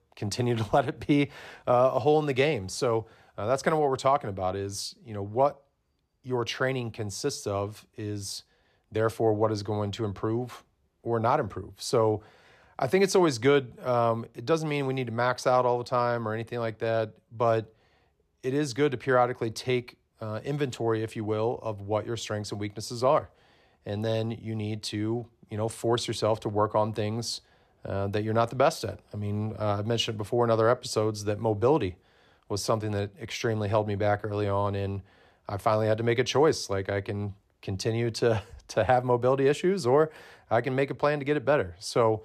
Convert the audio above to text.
continue to let it be uh, a hole in the game so uh, that's kind of what we're talking about is you know what your training consists of is therefore what is going to improve or not improve so I think it's always good. Um, it doesn't mean we need to max out all the time or anything like that, but it is good to periodically take uh, inventory, if you will, of what your strengths and weaknesses are, and then you need to, you know, force yourself to work on things uh, that you are not the best at. I mean, uh, I've mentioned before in other episodes that mobility was something that extremely held me back early on, and I finally had to make a choice: like, I can continue to to have mobility issues, or I can make a plan to get it better. So.